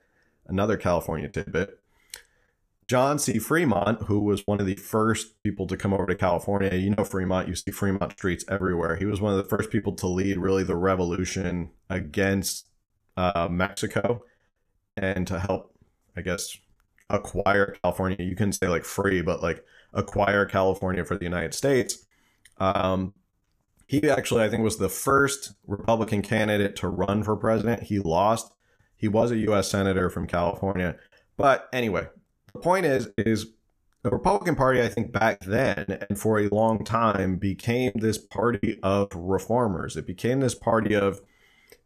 another California tidbit. John C. Fremont, who was one of the first people to come over to California, you know Fremont, you see Fremont streets everywhere. He was one of the first people to lead really the revolution against uh, Mexico and to help i guess acquire california you can say like free but like acquire california for the united states um, he actually i think was the first republican candidate to run for president he lost he was a u.s senator from california but anyway the point is is the republican party i think back then and for a long time became this party of reformers it became this party of